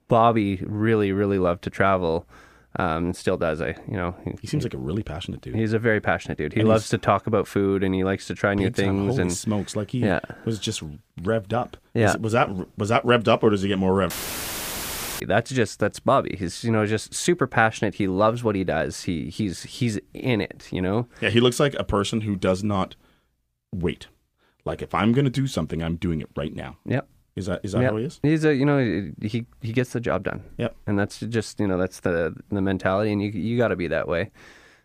Bobby really really loved to travel. Um, still does. I, you know, he, he seems he, like a really passionate dude. He's a very passionate dude. He and loves to talk about food and he likes to try pizza. new things. Holy and smokes like he yeah. was just revved up. Yeah, was, was that was that revved up or does he get more revved That's just that's Bobby. He's you know just super passionate. He loves what he does. He he's he's in it. You know. Yeah, he looks like a person who does not wait. Like if I'm going to do something, I'm doing it right now. Yep. Is that is that yeah. how he is? He's a you know he he gets the job done. Yep. And that's just you know that's the the mentality, and you you got to be that way.